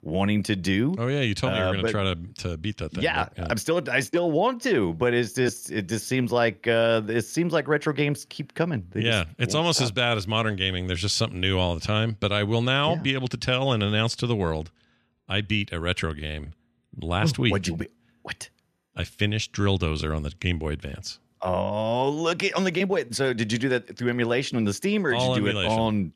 wanting to do. Oh yeah, you told me uh, you were going to try to beat that thing. Yeah, but, yeah, I'm still, I still want to, but it's just, it just seems like, uh, it seems like retro games keep coming. They yeah, it's almost that. as bad as modern gaming. There's just something new all the time, but I will now yeah. be able to tell and announce to the world, I beat a retro game last Ooh, week. You be? What? I finished Drill Dozer on the Game Boy Advance oh look on the game boy so did you do that through emulation on the steam or did all you do emulation. it on...